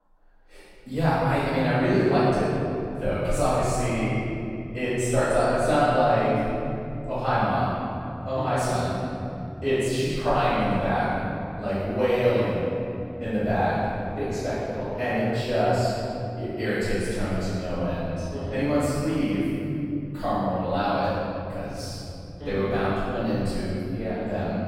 yeah I, I mean i really liked it though because obviously it starts out, it's not like, oh, hi, Ma. Oh, mm-hmm. hi, son. It's she's crying in the back, like wailing in the back. Big spectacle. And yeah. it just it irritates Tony to no end. Mm-hmm. And he wants to leave. Carm won't allow it because mm-hmm. they were bound to run into yeah. them.